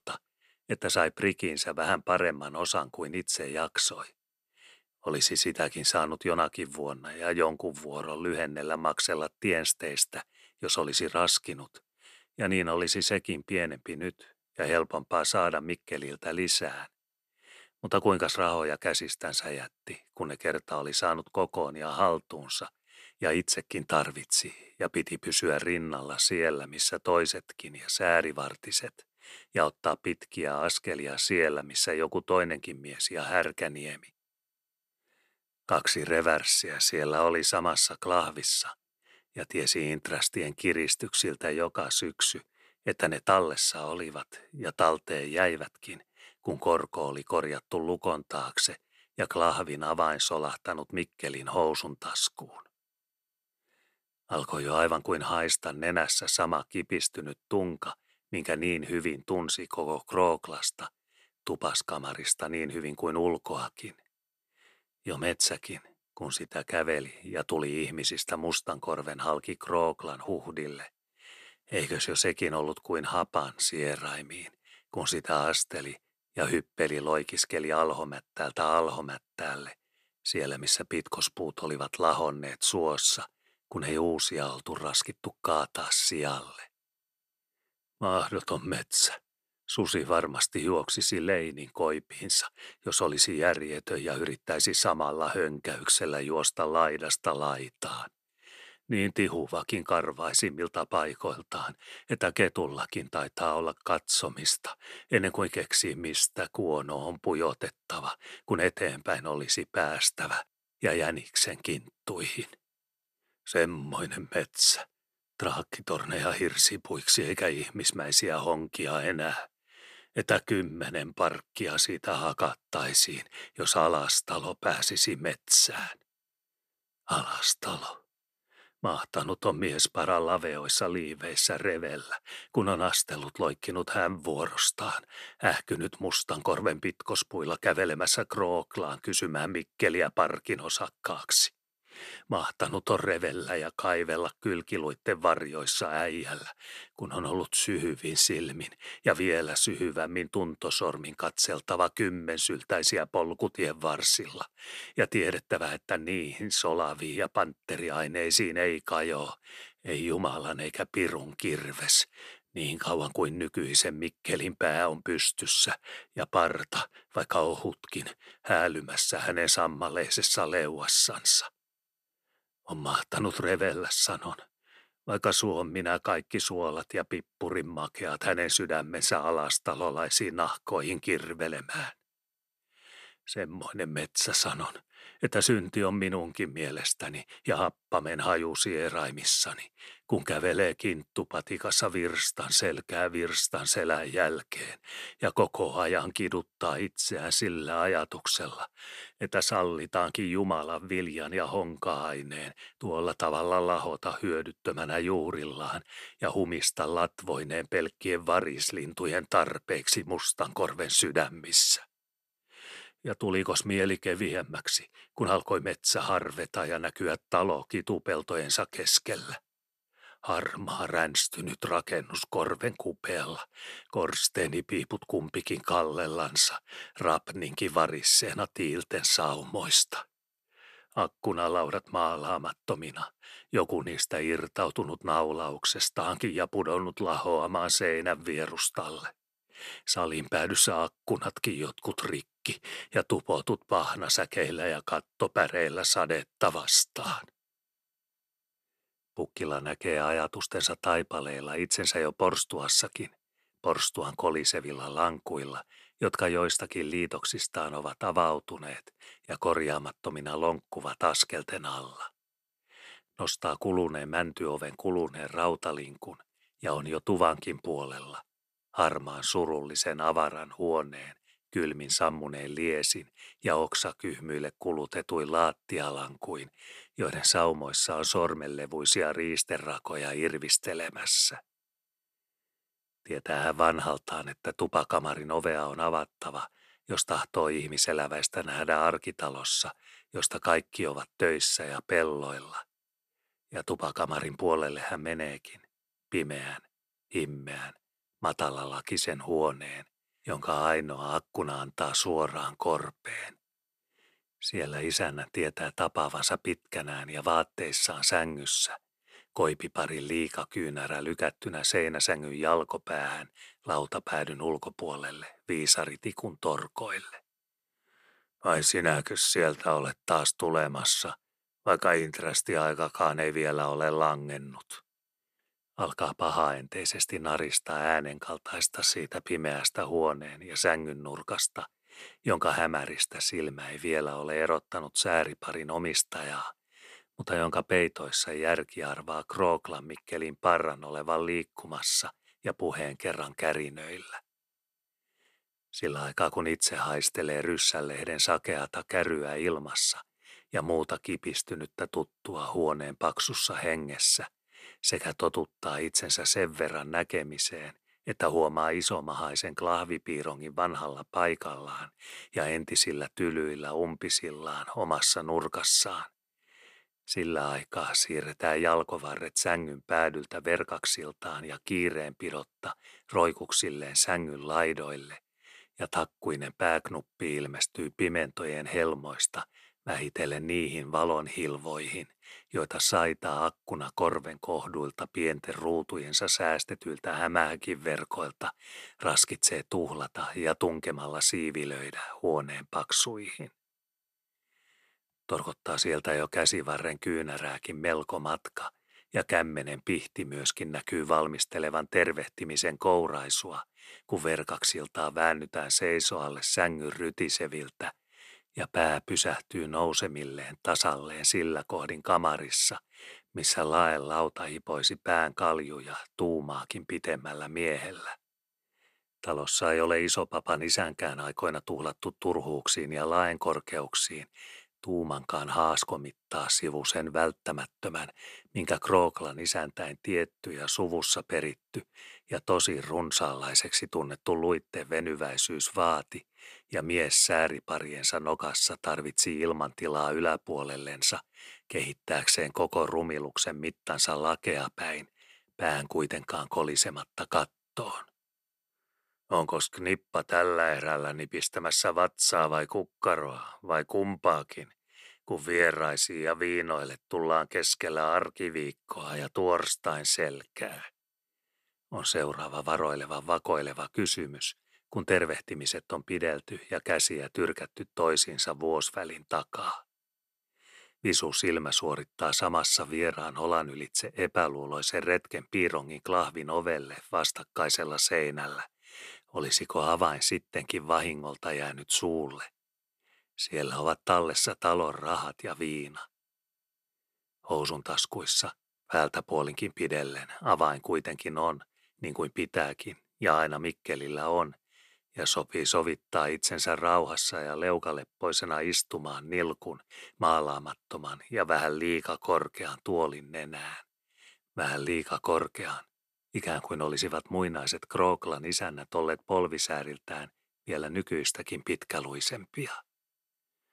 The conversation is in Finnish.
talvelta, että sai prikinsä vähän paremman osan kuin itse jaksoi. Olisi sitäkin saanut jonakin vuonna ja jonkun vuoron lyhennellä maksella tiensteistä, jos olisi raskinut ja niin olisi sekin pienempi nyt ja helpompaa saada Mikkeliltä lisää. Mutta kuinka rahoja käsistänsä jätti, kun ne kerta oli saanut kokoon ja haltuunsa ja itsekin tarvitsi ja piti pysyä rinnalla siellä, missä toisetkin ja säärivartiset ja ottaa pitkiä askelia siellä, missä joku toinenkin mies ja härkäniemi. Kaksi reverssiä siellä oli samassa klahvissa, ja tiesi intrastien kiristyksiltä joka syksy, että ne tallessa olivat ja talteen jäivätkin, kun korko oli korjattu lukon taakse ja klahvin avain solahtanut Mikkelin housun taskuun. Alkoi jo aivan kuin haista nenässä sama kipistynyt tunka, minkä niin hyvin tunsi koko krooklasta, tupaskamarista niin hyvin kuin ulkoakin. Jo metsäkin, kun sitä käveli ja tuli ihmisistä mustan korven halki Krooklan huhdille. Eikös jo sekin ollut kuin hapan sieraimiin, kun sitä asteli ja hyppeli loikiskeli alhomättäältä alhomättäälle, siellä missä pitkospuut olivat lahonneet suossa, kun ei uusia altu raskittu kaataa sijalle. Mahdoton metsä, Susi varmasti juoksisi leinin koipiinsa, jos olisi järjetön ja yrittäisi samalla hönkäyksellä juosta laidasta laitaan. Niin tihuvakin karvaisimmilta paikoiltaan, että ketullakin taitaa olla katsomista, ennen kuin keksii mistä kuono on pujotettava, kun eteenpäin olisi päästävä ja jäniksen kinttuihin. Semmoinen metsä, traakkitorneja hirsipuiksi eikä ihmismäisiä honkia enää että kymmenen parkkia siitä hakattaisiin, jos alastalo pääsisi metsään. Alastalo. Mahtanut on mies laveoissa liiveissä revellä, kun on astellut loikkinut hän vuorostaan, ähkynyt mustan korven pitkospuilla kävelemässä krooklaan kysymään Mikkeliä parkin osakkaaksi. Mahtanut on revellä ja kaivella kylkiluitten varjoissa äijällä, kun on ollut syhyvin silmin ja vielä syhyvämmin tuntosormin katseltava kymmensyltäisiä polkutien varsilla. Ja tiedettävä, että niihin solaviin ja pantteriaineisiin ei kajo, ei jumalan eikä pirun kirves, niin kauan kuin nykyisen Mikkelin pää on pystyssä ja parta, vaikka ohutkin, häälymässä hänen sammaleisessa leuassansa on mahtanut revellä, sanon. Vaikka suon minä kaikki suolat ja pippurin makeat hänen sydämensä alastalolaisiin nahkoihin kirvelemään. Semmoinen metsä, sanon, että synti on minunkin mielestäni ja happamen haju sieraimissani, kun kävelee kinttupatikassa virstan selkää virstan selän jälkeen ja koko ajan kiduttaa itseään sillä ajatuksella, että sallitaankin Jumalan viljan ja honka-aineen tuolla tavalla lahota hyödyttömänä juurillaan ja humista latvoineen pelkkien varislintujen tarpeeksi mustan korven sydämissä. Ja tulikos mieli kevihemmäksi, kun alkoi metsä harveta ja näkyä talo kitupeltojensa keskellä. Harmaa ränstynyt rakennus korven kupeella, korsteeni piiput kumpikin kallellansa, rapninki varisseena tiilten saumoista. Akkuna laudat maalaamattomina, joku niistä irtautunut naulauksestaankin ja pudonnut lahoamaan seinän vierustalle. Salin päädyssä akkunatkin jotkut rikkoivat ja tupotut pahnasäkeillä ja kattopäreillä sadetta vastaan. Pukkila näkee ajatustensa taipaleilla itsensä jo porstuassakin, Porstuan kolisevilla lankuilla, jotka joistakin liitoksistaan ovat avautuneet ja korjaamattomina lonkkuvat askelten alla. Nostaa kuluneen mäntyoven kuluneen rautalinkun ja on jo tuvankin puolella, harmaan surullisen avaran huoneen Kylmin sammuneen liesin ja oksakyhmyille kulutetui laattialan kuin, joiden saumoissa on sormellevuisia riisterrakoja irvistelemässä. Tietähän vanhaltaan, että tupakamarin ovea on avattava, jos tahtoo ihmiseläväistä nähdä arkitalossa, josta kaikki ovat töissä ja pelloilla. Ja tupakamarin puolelle hän meneekin, pimeään, matalalla sen huoneen jonka ainoa akkuna antaa suoraan korpeen. Siellä isännä tietää tapavansa pitkänään ja vaatteissaan sängyssä. Koipi pari liikakyynärä lykättynä seinäsängyn jalkopäähän lautapäädyn ulkopuolelle viisaritikun torkoille. Vai sinäkö sieltä olet taas tulemassa, vaikka intrasti aikakaan ei vielä ole langennut, alkaa pahaenteisesti narista äänenkaltaista siitä pimeästä huoneen ja sängyn nurkasta, jonka hämäristä silmä ei vielä ole erottanut sääriparin omistajaa, mutta jonka peitoissa järki arvaa Krooklan Mikkelin parran olevan liikkumassa ja puheen kerran kärinöillä. Sillä aikaa kun itse haistelee ryssällehden sakeata käryä ilmassa ja muuta kipistynyttä tuttua huoneen paksussa hengessä, sekä totuttaa itsensä sen verran näkemiseen, että huomaa isomahaisen klahvipiirongin vanhalla paikallaan ja entisillä tylyillä umpisillaan omassa nurkassaan. Sillä aikaa siirretään jalkovarret sängyn päädyltä verkaksiltaan ja kiireen pirotta roikuksilleen sängyn laidoille, ja takkuinen pääknuppi ilmestyy pimentojen helmoista vähitellen niihin valon hilvoihin joita saitaa akkuna korven kohduilta pienten ruutujensa säästetyiltä hämähäkin verkoilta, raskitsee tuhlata ja tunkemalla siivilöidä huoneen paksuihin. Torkottaa sieltä jo käsivarren kyynärääkin melko matka, ja kämmenen pihti myöskin näkyy valmistelevan tervehtimisen kouraisua, kun verkaksiltaan väännytään seisoalle sängyn rytiseviltä ja pää pysähtyy nousemilleen tasalleen sillä kohdin kamarissa, missä laen lauta hipoisi pään kaljuja tuumaakin pitemmällä miehellä. Talossa ei ole isopapan isänkään aikoina tuhlattu turhuuksiin ja laen korkeuksiin, tuumankaan haaskomittaa sivu sen välttämättömän, minkä Krooklan isäntäin tietty ja suvussa peritty ja tosi runsaalaiseksi tunnettu luitteen venyväisyys vaati ja mies sääripariensa nokassa tarvitsi ilman tilaa yläpuolellensa kehittääkseen koko rumiluksen mittansa lakeapäin, pään kuitenkaan kolisematta kattoon. Onko knippa tällä erällä nipistämässä vatsaa vai kukkaroa vai kumpaakin, kun vieraisiin ja viinoille tullaan keskellä arkiviikkoa ja torstain selkää? On seuraava varoileva vakoileva kysymys, kun tervehtimiset on pidelty ja käsiä tyrkätty toisiinsa vuosvälin takaa. Visu silmä suorittaa samassa vieraan holan ylitse epäluuloisen retken piirongin klahvin ovelle vastakkaisella seinällä. Olisiko avain sittenkin vahingolta jäänyt suulle? Siellä ovat tallessa talon rahat ja viina. Housun taskuissa, päältä puolinkin pidellen, avain kuitenkin on, niin kuin pitääkin, ja aina Mikkelillä on, ja sopii sovittaa itsensä rauhassa ja leukaleppoisena istumaan nilkun, maalaamattoman ja vähän liika korkean tuolin nenään. Vähän liika korkean, ikään kuin olisivat muinaiset Krooklan isännät olleet polvisääriltään vielä nykyistäkin pitkäluisempia.